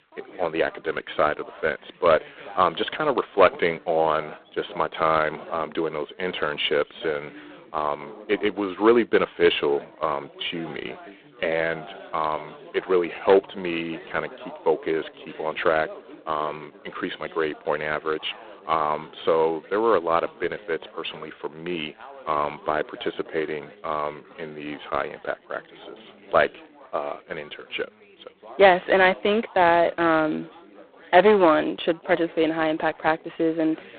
on the academic side of the fence. But um, just kind of reflecting on just my time um, doing those internships, and um, it, it was really beneficial um, to me and um, it really helped me kind of keep focused keep on track um, increase my grade point average um, so there were a lot of benefits personally for me um, by participating um, in these high impact practices like uh, an internship so yes and i think that um, everyone should participate in high impact practices and